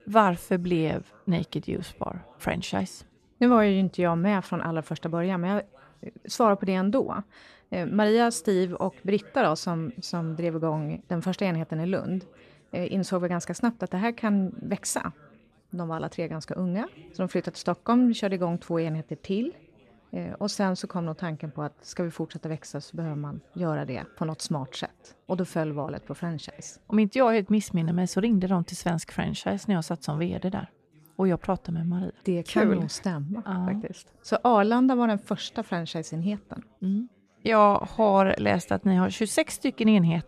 Varför blev Naked Use Bar franchise? Nu var ju inte jag med från allra första början, men jag svarar på det ändå. Maria, Steve och Britta då, som, som drev igång den första enheten i Lund, insåg väl ganska snabbt att det här kan växa. De var alla tre ganska unga, så de flyttade till Stockholm, och körde igång två enheter till. Och sen så kom nog tanken på att ska vi fortsätta växa, så behöver man göra det på något smart sätt. Och då föll valet på franchise. Om inte jag helt missminner mig, så ringde de till svensk franchise, när jag satt som VD där. Och jag pratade med Maria. Det kan kul. Kul att stämma, ja. faktiskt. Så Arlanda var den första franchise-enheten. Mm. Jag har läst att ni har 26 stycken